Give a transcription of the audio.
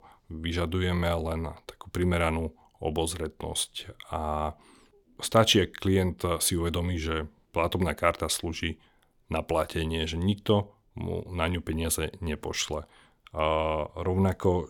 vyžadujeme len takú primeranú obozretnosť. A stačí, ak klient si uvedomí, že platobná karta slúži na platenie, že nikto mu na ňu peniaze nepošle. E, rovnako,